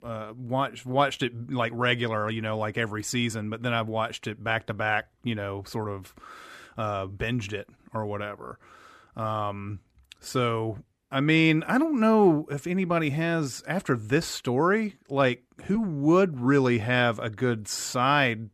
uh, watch, watched it, like, regular, you know, like every season, but then I've watched it back-to-back, you know, sort of uh, binged it or whatever. Um, so, I mean, I don't know if anybody has, after this story, like, who would really have a good side?